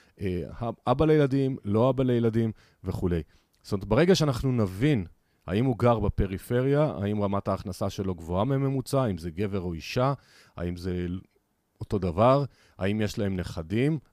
eh, אבא לילדים, לא אבא לילדים וכולי. זאת so, אומרת, ברגע שאנחנו נבין האם הוא גר בפריפריה, האם רמת ההכנסה שלו גבוהה מממוצע, האם זה גבר או אישה, האם זה אותו דבר, האם יש להם נכדים,